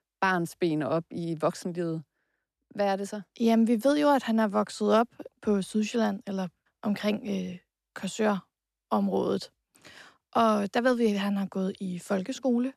barns ben og op i voksenlivet, hvad er det så? Jamen, vi ved jo, at han har vokset op på Sydsjælland eller omkring... Øh, området Og der ved vi, at han har gået i folkeskole,